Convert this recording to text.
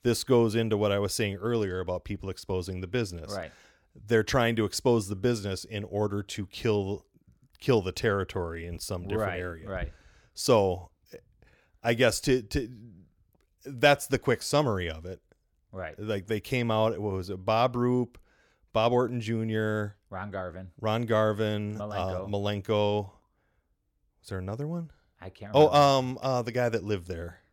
This goes into what I was saying earlier about people exposing the business. Right. They're trying to expose the business in order to kill kill the territory in some different right. area. Right. So I guess to, to that's the quick summary of it. Right, like they came out. It was Bob Roop, Bob Orton Jr., Ron Garvin, Ron Garvin, Malenko. Was uh, there another one? I can't. Oh, remember. Oh, um, uh, the guy that lived there,